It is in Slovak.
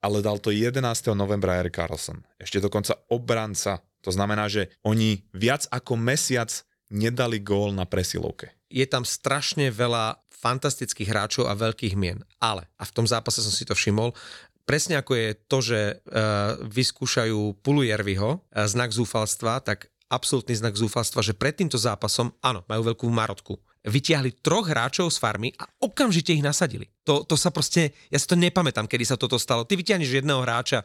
ale dal to 11. novembra Eric Carlson. Ešte dokonca obranca. To znamená, že oni viac ako mesiac nedali gól na presilovke. Je tam strašne veľa fantastických hráčov a veľkých mien, ale, a v tom zápase som si to všimol, Presne ako je to, že vyskúšajú pulu Jervyho, znak zúfalstva, tak absolútny znak zúfalstva, že pred týmto zápasom, áno, majú veľkú marotku, vytiahli troch hráčov z farmy a okamžite ich nasadili. To, to sa proste, ja si to nepamätám, kedy sa toto stalo. Ty vytiahneš jedného hráča,